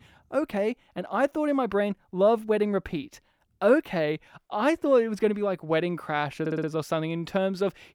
okay, and I thought in my brain, love wedding repeat. Okay, I thought it was going to be like wedding crashes or something. In terms of